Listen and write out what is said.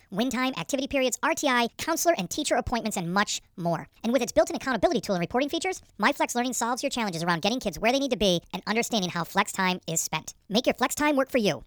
win time, activity periods, RTI, counselor and teacher appointments, and much more. And with its built in accountability tool and reporting features, MyFlex Learning solves your challenges around getting kids where they need to be and understanding how flex time is spent. Make your flex time work for you.